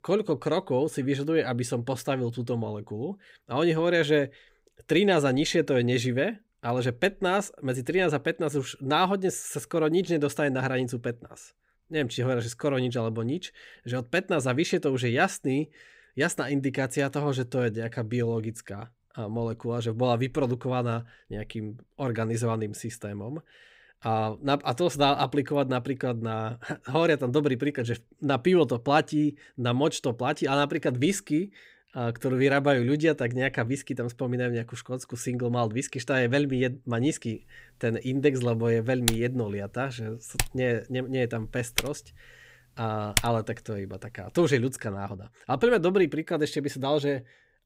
koľko krokov si vyžaduje, aby som postavil túto molekulu. A oni hovoria, že 13 a nižšie to je neživé, ale že 15, medzi 13 a 15 už náhodne sa skoro nič nedostane na hranicu 15. Neviem, či hovoria, že skoro nič alebo nič. Že od 15 a vyššie to už je jasný, jasná indikácia toho, že to je nejaká biologická molekula, že bola vyprodukovaná nejakým organizovaným systémom. A, na, a to sa dá aplikovať napríklad na, hovoria tam dobrý príklad, že na pivo to platí na moč to platí, ale napríklad whisky ktorú vyrábajú ľudia tak nejaká whisky, tam spomínajú nejakú škótsku single malt whisky, tá je veľmi, jed, má nízky ten index, lebo je veľmi jednoliatá, že nie, nie, nie je tam pestrosť, a, ale tak to je iba taká, to už je ľudská náhoda ale prvý dobrý príklad ešte by sa dal, že